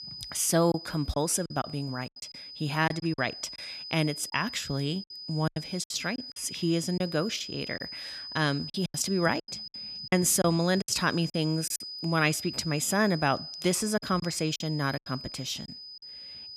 so compulsive about being right. He had to be right, and it's actually one of his strengths. He is a negotiator. Um, he has to be right and so melinda's taught me things when i speak to my son about this is a conversation not a competition